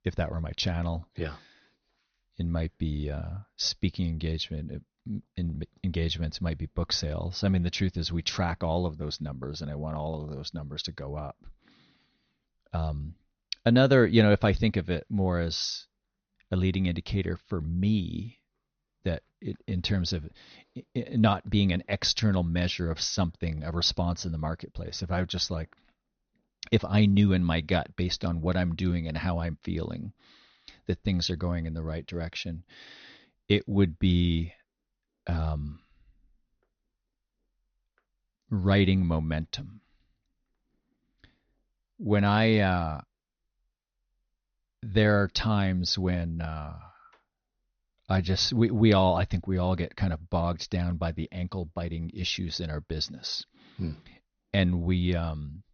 if that were my channel, yeah, it might be uh speaking engagement it, in engagements it might be book sales. I mean, the truth is we track all of those numbers and I want all of those numbers to go up. Um, Another, you know, if I think of it more as a leading indicator for me, that it, in terms of it, it, not being an external measure of something, a response in the marketplace, if I were just like, if I knew in my gut based on what I'm doing and how I'm feeling that things are going in the right direction, it would be um, writing momentum. When I, uh, there are times when uh i just we we all i think we all get kind of bogged down by the ankle biting issues in our business hmm. and we um